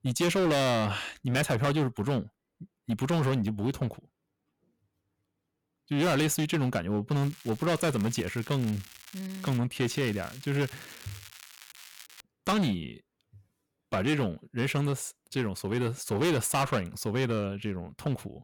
你接受了你买彩票就是不中，你不中的时候你就不会痛苦，就有点类似于这种感觉。我不能，我不知道再怎么解释更，更能贴切一点，就是当你。把这种人生的这种所谓的所谓的 suffering，所谓的这种痛苦